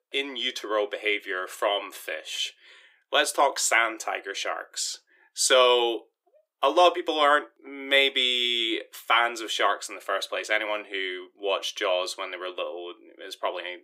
in utero behavior from fish. Let's talk sand tiger sharks. So, a lot of people aren't maybe fans of sharks in the first place. Anyone who watched Jaws when they were little is probably